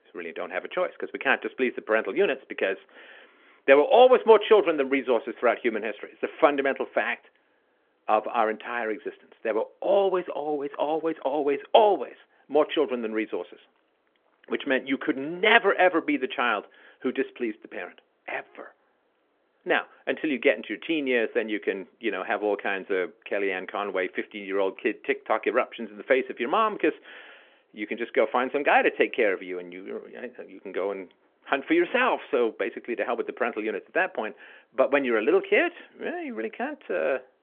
We really don't have a choice because we can't displease the parental units because there were always more children than resources throughout human history. It's a fundamental fact of our entire existence. There were always, always, always, always, always more children than resources, which meant you could never, ever be the child who displeased the parent, ever. Now, until you get into your teen years, then you can, you know, have all kinds of Kellyanne Conway, 15-year-old kid TikTok eruptions in the face of your mom because you can just go find some guy to take care of you and you, you can go and hunt for yourself. So basically to help with the parental units at that point. But when you're a little kid, well, you really can't, uh,